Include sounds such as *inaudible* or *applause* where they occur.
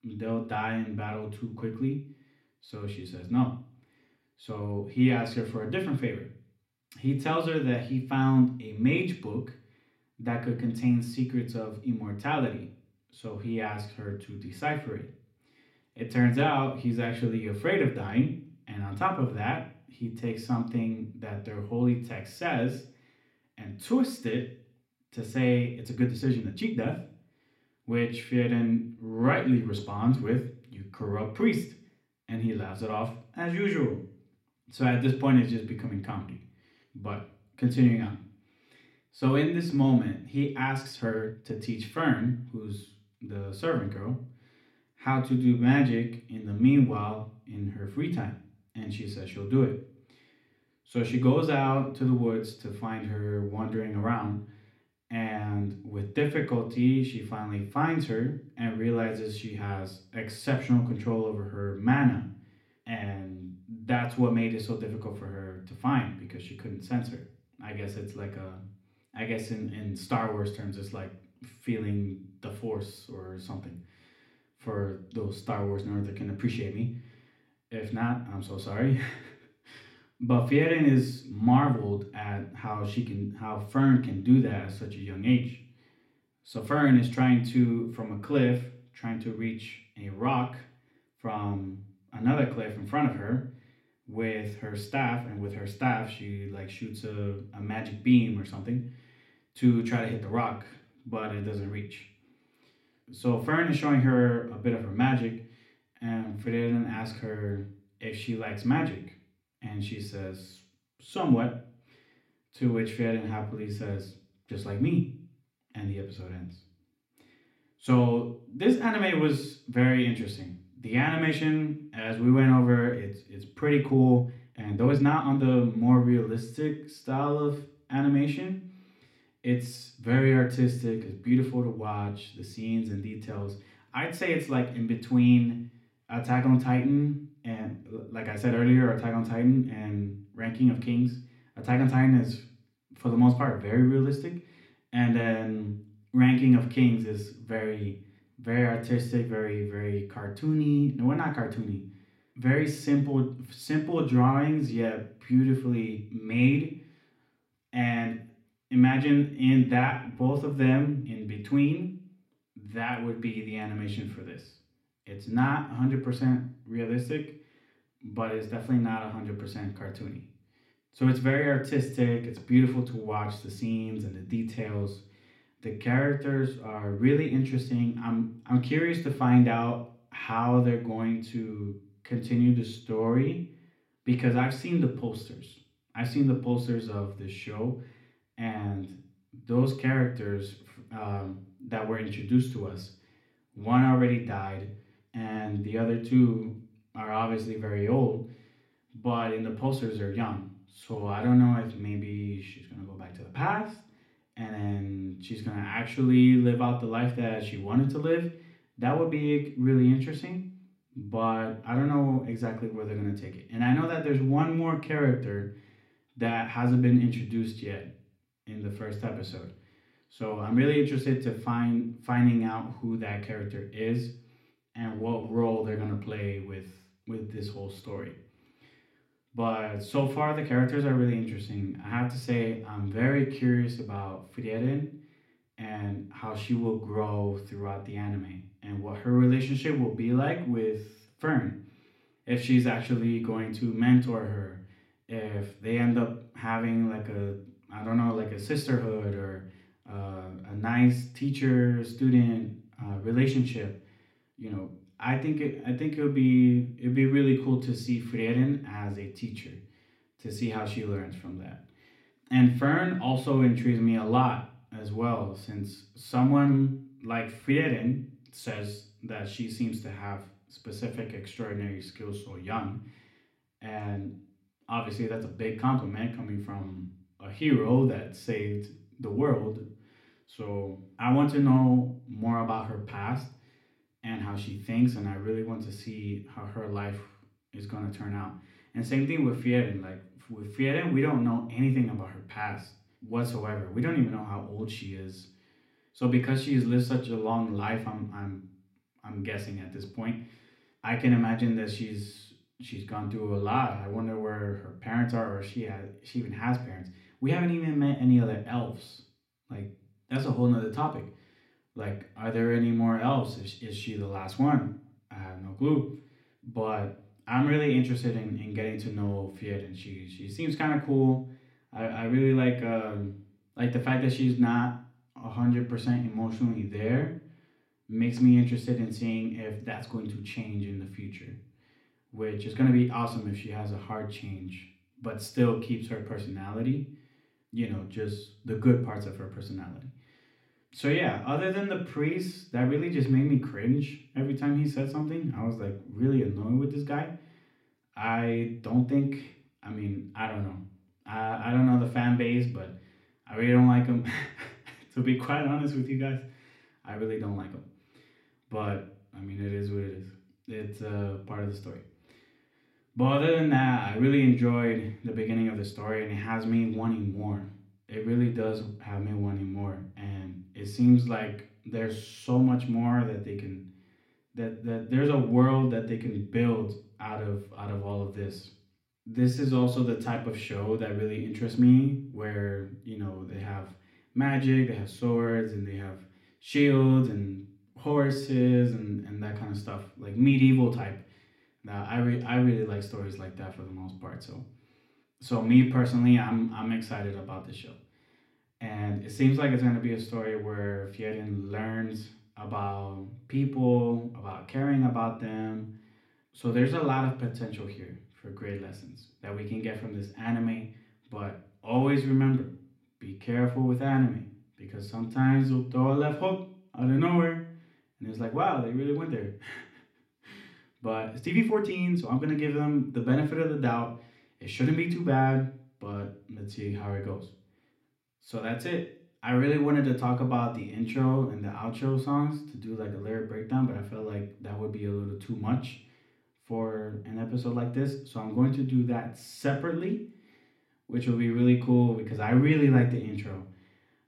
they'll die in battle too quickly. So she says no. So he asks her for a different favor. He tells her that he found a mage book that could contain secrets of immortality. So he asks her to decipher it. It turns out he's actually afraid of dying. And on top of that, he takes something that their holy text says and twists it to say it's a good decision to cheat death, which Fierin rightly responds with You corrupt priest. And he laughs it off as usual. So at this point, it's just becoming comedy. But continuing on. So in this moment, he asks her to teach Fern, who's the servant girl, how to do magic in the meanwhile in her free time. And she says she'll do it. So she goes out to the woods to find her wandering around. And with difficulty, she finally finds her and realizes she has exceptional control over her mana and that's what made it so difficult for her to find because she couldn't sense her i guess it's like a i guess in, in star wars terms it's like feeling the force or something for those star wars nerds that can appreciate me if not i'm so sorry *laughs* but Fierin is marvelled at how she can how fern can do that at such a young age so, Fern is trying to, from a cliff, trying to reach a rock from another cliff in front of her with her staff. And with her staff, she like shoots a, a magic beam or something to try to hit the rock, but it doesn't reach. So, Fern is showing her a bit of her magic, and Freyrin asks her if she likes magic. And she says, somewhat. To which Freyrin happily says, just like me and the episode ends. So, this anime was very interesting. The animation, as we went over, it's it's pretty cool and though it's not on the more realistic style of animation, it's very artistic, it's beautiful to watch the scenes and details. I'd say it's like in between Attack on Titan and like I said earlier, Attack on Titan and Ranking of Kings. Attack on Titan is for the most part very realistic. And then Ranking of Kings is very, very artistic, very, very cartoony. No, we're not cartoony. Very simple, simple drawings, yet beautifully made. And imagine in that, both of them in between, that would be the animation for this. It's not 100% realistic, but it's definitely not 100% cartoony. So, it's very artistic. It's beautiful to watch the scenes and the details. The characters are really interesting. I'm, I'm curious to find out how they're going to continue the story because I've seen the posters. I've seen the posters of this show, and those characters um, that were introduced to us, one already died, and the other two are obviously very old, but in the posters, they're young. So I don't know if maybe she's going to go back to the past and then she's going to actually live out the life that she wanted to live. That would be really interesting, but I don't know exactly where they're going to take it. And I know that there's one more character that hasn't been introduced yet in the first episode. So I'm really interested to find finding out who that character is and what role they're going to play with with this whole story but so far the characters are really interesting i have to say i'm very curious about fyrerin and how she will grow throughout the anime and what her relationship will be like with fern if she's actually going to mentor her if they end up having like a i don't know like a sisterhood or uh, a nice teacher student uh, relationship you know I think it, I think it'll be it'd be really cool to see Frieren as a teacher to see how she learns from that. And Fern also intrigues me a lot as well since someone like Frieren says that she seems to have specific extraordinary skills so young. And obviously that's a big compliment coming from a hero that saved the world. So I want to know more about her past. And how she thinks, and I really want to see how her life is gonna turn out. And same thing with Fieren. Like with Fieren, we don't know anything about her past whatsoever. We don't even know how old she is. So because she's lived such a long life, I'm I'm I'm guessing at this point, I can imagine that she's she's gone through a lot. I wonder where her parents are or she has she even has parents. We haven't even met any other elves. Like that's a whole nother topic. Like, are there any more elves? Is is she the last one? I have no clue. But I'm really interested in, in getting to know Fiat and she she seems kinda cool. I, I really like um like the fact that she's not hundred percent emotionally there makes me interested in seeing if that's going to change in the future. Which is gonna be awesome if she has a heart change but still keeps her personality, you know, just the good parts of her personality. So, yeah, other than the priest, that really just made me cringe every time he said something. I was like really annoyed with this guy. I don't think, I mean, I don't know. Uh, I don't know the fan base, but I really don't like him. *laughs* to be quite honest with you guys, I really don't like him. But I mean, it is what it is, it's a uh, part of the story. But other than that, I really enjoyed the beginning of the story, and it has me wanting more it really does have me wanting more and it seems like there's so much more that they can that, that there's a world that they can build out of out of all of this this is also the type of show that really interests me where you know they have magic they have swords and they have shields and horses and, and that kind of stuff like medieval type that i re- i really like stories like that for the most part so so me personally i'm i'm excited about the show and it seems like it's going to be a story where Fierin learns about people, about caring about them. So there's a lot of potential here for great lessons that we can get from this anime. But always remember be careful with anime because sometimes they'll throw a left hook out of nowhere and it's like, wow, they really went there. *laughs* but it's TV 14, so I'm going to give them the benefit of the doubt. It shouldn't be too bad, but let's see how it goes. So that's it. I really wanted to talk about the intro and the outro songs to do like a lyric breakdown, but I felt like that would be a little too much for an episode like this, so I'm going to do that separately, which will be really cool because I really like the intro.